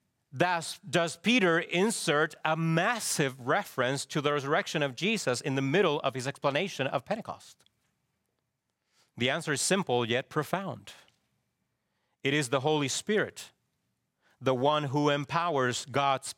does, does Peter insert a massive reference to the resurrection of Jesus in the middle of his explanation of Pentecost? The answer is simple yet profound. It is the Holy Spirit, the one who empowers God's